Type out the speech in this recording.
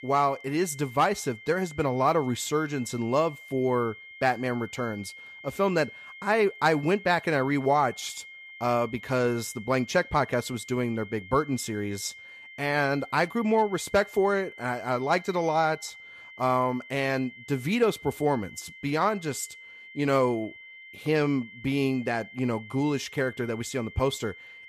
while it is divisive, there has been a lot of resurgence and love for Batman Returns, a film that I I went back and I rewatched uh because the Blank Check podcast was doing their Big Burton series. And I grew more respect for it. I, I liked it a lot. Um and DeVito's performance, beyond just, you know, him being that, you know, ghoulish character that we see on the poster,